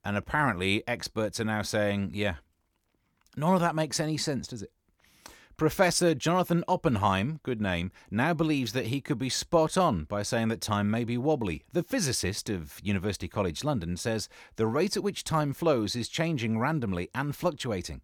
And apparently, experts are now saying, yeah, none of that makes any sense, does it? Professor Jonathan Oppenheim, good name, now believes that he could be spot on by saying that time may be wobbly. The physicist of University College London says the rate at which time flows is changing randomly and fluctuating.